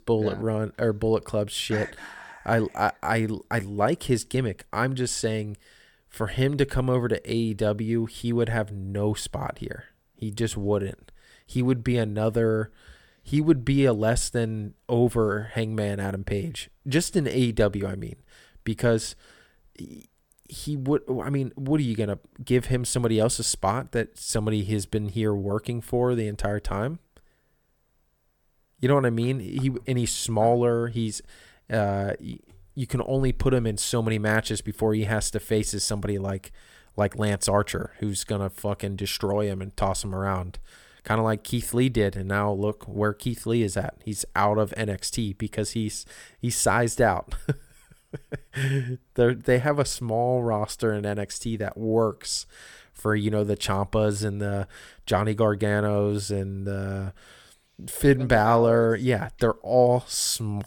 bullet yeah. run or bullet club shit. I, I, I, I like his gimmick. I'm just saying for him to come over to AEW, he would have no spot here. He just wouldn't. He would be another, he would be a less than over hangman, Adam Page. Just in AEW, I mean, because. He, he would I mean what are you gonna give him somebody else's spot that somebody has been here working for the entire time? You know what I mean? He and he's smaller, he's uh you can only put him in so many matches before he has to face somebody like like Lance Archer, who's gonna fucking destroy him and toss him around. Kind of like Keith Lee did, and now look where Keith Lee is at. He's out of NXT because he's he's sized out. they they have a small roster in NXT that works, for you know the champas and the Johnny Gargano's and uh, Finn that's Balor. The yeah, they're all